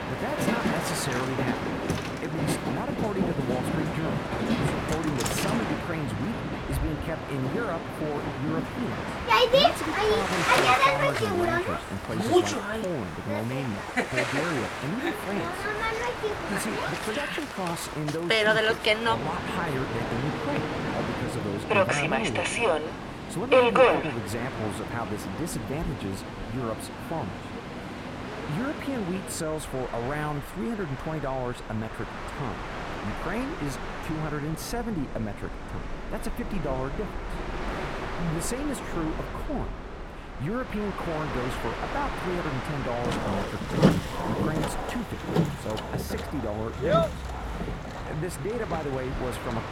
But that's not necessarily happening, at least not according to the Wall Street Journal, who's reporting that some of Ukraine's wheat is being kept in Europe for Europeans. And that's a big problem for farmers and ranchers in places like Poland and Romania, Bulgaria, and even France. You see, the production costs in those countries are a lot higher than in Ukraine, all because of those environmental rules. So, let me give you a couple of examples of how this disadvantages Europe's farmers. European wheat sells for around $320 a metric ton, Ukraine is $270 a metric ton. That's a $50 difference. The same is true of corn. European corn goes for about $310 a metric ton, Ukraine's $250, so a $60 difference. This data, by the way, was from a